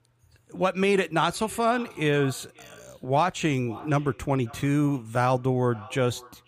What made it not so fun is. Uh, Watching number 22, Valdor, just,